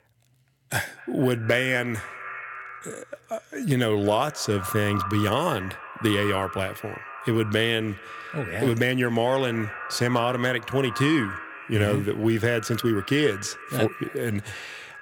would ban, you know, lots of things beyond the AR platform. It would ban. Oh yeah. It would ban your Marlin semi-automatic twenty-two. You mm-hmm. know that we've had since we were kids. That's... And.